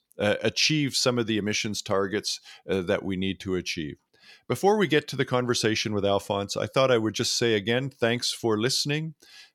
achieve some of the emissions targets uh, that we need to achieve. Before we get to the conversation with Alphonse, I thought I would just say again thanks for listening.